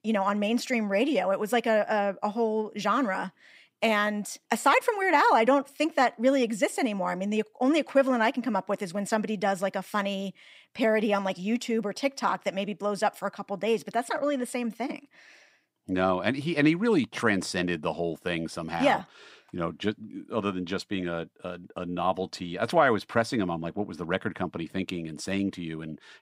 you know, on mainstream radio. It was like a, a a whole genre. And aside from Weird Al, I don't think that really exists anymore. I mean, the only equivalent I can come up with is when somebody does like a funny parody on like YouTube or TikTok that maybe blows up for a couple of days, but that's not really the same thing. No. And he and he really transcended the whole thing somehow. Yeah. You know, just other than just being a, a a novelty, that's why I was pressing him. I'm like, what was the record company thinking and saying to you, and